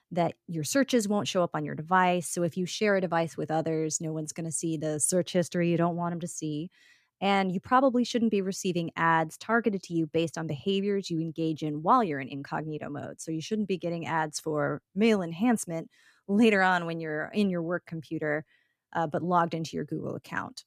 that your searches won't show up on your device. So, if you share a device with others, no one's going to see the search history you don't want them to see. And you probably shouldn't be receiving ads targeted to you based on behaviors you engage in while you're in incognito mode. So, you shouldn't be getting ads for mail enhancement. Later on, when you're in your work computer uh, but logged into your Google account.